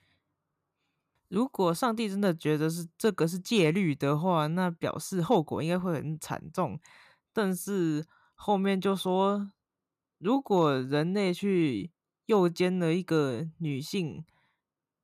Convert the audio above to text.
如果上帝真的觉得是这个是戒律的话，那表示后果应该会很惨重。但是后面就说，如果人类去诱奸了一个女性